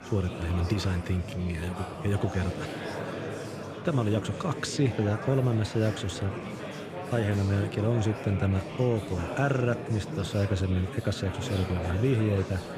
suorittaa hieman design thinkingiä joku, joku kerta. Tämä oli jakso kaksi ja kolmannessa jaksossa aiheena meillä on sitten tämä OKR, mistä tuossa aikaisemmin ekassa jaksossa olikin jo vähän vihjeitä.